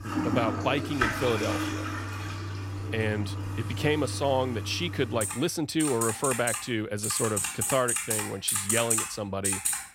about biking in Philadelphia, and. It became a song that she could like listen to or refer back to as a sort of cathartic thing when she's yelling at somebody